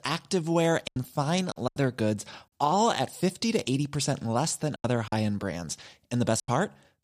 activewear, and fine leather goods, all at 50 to 80% less than other high-end brands. And the best part?